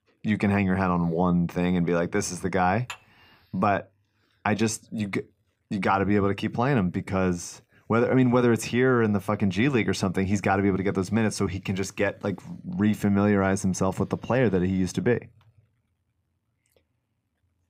you can hang your head on one thing and be like this is the guy. but I just you you gotta be able to keep playing him because whether I mean whether it's here in the fucking G league or something, he's got to be able to get those minutes so he can just get like refamiliarize himself with the player that he used to be.